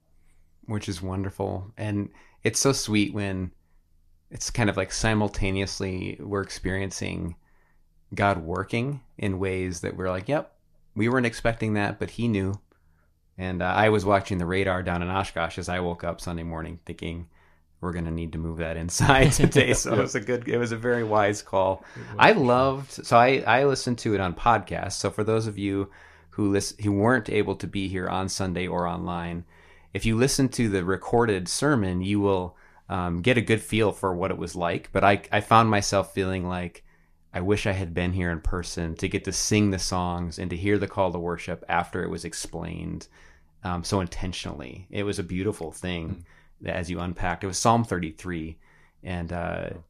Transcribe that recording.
Which is wonderful. And it's so sweet when it's kind of like simultaneously we're experiencing God working in ways that we're like, yep, we weren't expecting that, but he knew and uh, i was watching the radar down in oshkosh as i woke up sunday morning thinking we're going to need to move that inside today so it was a good it was a very wise call i cool. loved so I, I listened to it on podcasts so for those of you who listen, who weren't able to be here on sunday or online if you listen to the recorded sermon you will um, get a good feel for what it was like but i i found myself feeling like I wish I had been here in person to get to sing the songs and to hear the call to worship after it was explained um, so intentionally. It was a beautiful thing mm-hmm. that, as you unpacked, it was Psalm 33, and uh,